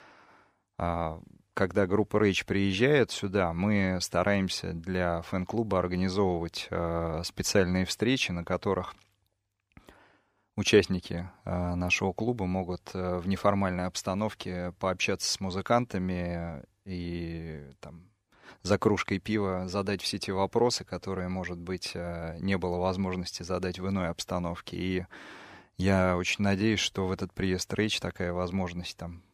когда группа Рейч приезжает сюда, мы стараемся для фэн-клуба организовывать э, специальные встречи, на которых Участники нашего клуба могут в неформальной обстановке пообщаться с музыкантами и там, за кружкой пива задать все те вопросы, которые, может быть, не было возможности задать в иной обстановке. И я очень надеюсь, что в этот приезд Рэйч такая возможность там